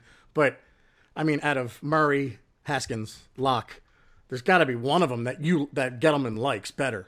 But I mean, out of Murray, Haskins, Locke, there's gotta be one of them that you, that Gettleman likes better.